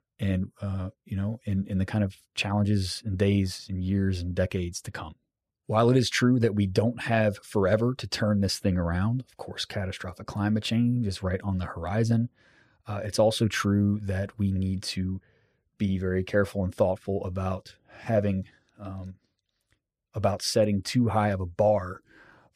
and uh, you know in, in the kind of challenges and days and years and decades to come while it is true that we don't have forever to turn this thing around of course catastrophic climate change is right on the horizon uh, it's also true that we need to be very careful and thoughtful about having um, about setting too high of a bar